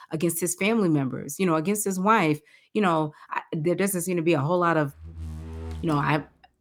against his family members you know against his wife you know I, there doesn't seem to be a whole lot of you know i